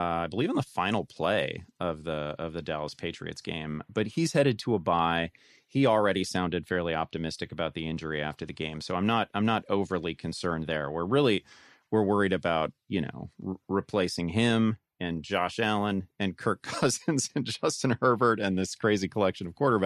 I believe in the final play of the of the Dallas Patriots game, but he's headed to a bye. He already sounded fairly optimistic about the injury after the game. So I'm not I'm not overly concerned there. We're really we're worried about, you know, re- replacing him and Josh Allen and Kirk Cousins and Justin Herbert and this crazy collection of